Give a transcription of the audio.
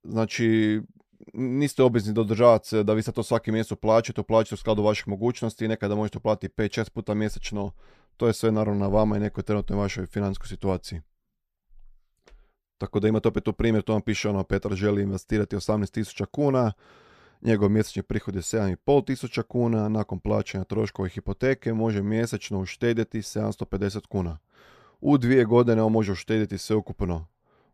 znači niste obvezni da održavate da vi sad to svaki mjesec To plaćate u skladu vaših mogućnosti, nekada možete uplatiti 5-6 puta mjesečno, to je sve naravno na vama i nekoj trenutnoj vašoj financijskoj situaciji. Tako da imate opet u primjer. tu primjer, to vam piše ono, Petar želi investirati 18.000 kuna, njegov mjesečni prihod je 7.500 kuna, nakon plaćanja troškova i hipoteke može mjesečno uštedjeti 750 kuna. U dvije godine on može uštedjeti sve ukupno